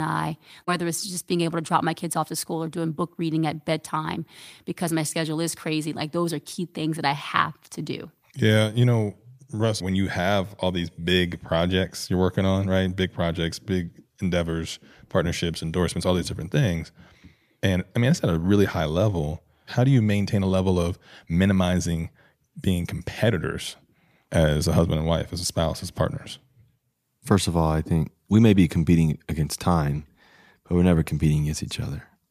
i whether it's just being able to drop my kids off to school or doing book reading at bedtime because my schedule is crazy like those are key things that i have to do yeah you know russ when you have all these big projects you're working on right big projects big endeavors partnerships endorsements all these different things and i mean it's at a really high level how do you maintain a level of minimizing being competitors as a husband and wife, as a spouse, as partners? First of all, I think we may be competing against time, but we're never competing against each other.